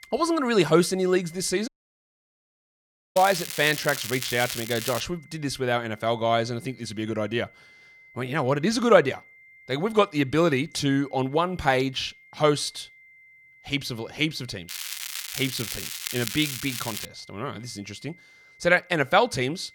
I wasn't going to really host any leagues this season. guys at Fantrax reached out to me. and Go, Josh, we've did this with our NFL guys, and I think this would be a good idea. I went, you know what? It is a good idea. Went, we've got the ability to, on one page, host heaps of heaps of teams, heaps of teams in a big big contest. I went, oh, this is interesting. So NFL teams